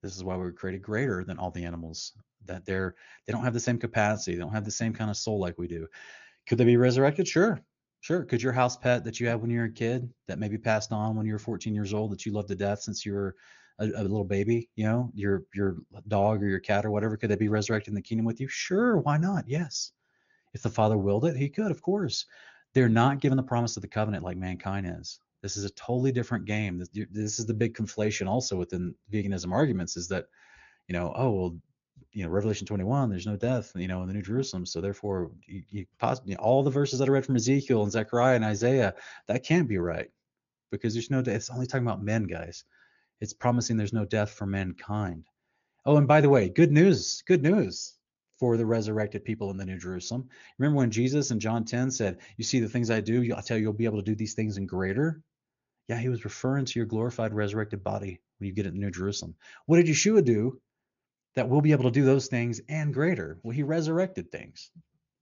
This is why we were created greater than all the animals. That they're, they don't have the same capacity. They don't have the same kind of soul like we do. Could they be resurrected? Sure, sure. Could your house pet that you had when you were a kid that maybe passed on when you were 14 years old that you loved to death since you were. A, a little baby you know your your dog or your cat or whatever could they be resurrected in the kingdom with you sure why not yes if the father willed it he could of course they're not given the promise of the covenant like mankind is this is a totally different game this, this is the big conflation also within veganism arguments is that you know oh well you know revelation 21 there's no death you know in the new jerusalem so therefore you, you possibly you know, all the verses that are read from ezekiel and zechariah and isaiah that can't be right because there's no death it's only talking about men guys it's promising. There's no death for mankind. Oh, and by the way, good news! Good news for the resurrected people in the New Jerusalem. Remember when Jesus in John 10 said, "You see the things I do? I will tell you, you'll be able to do these things in greater." Yeah, he was referring to your glorified resurrected body when you get it in the New Jerusalem. What did Yeshua do that we'll be able to do those things and greater? Well, he resurrected things.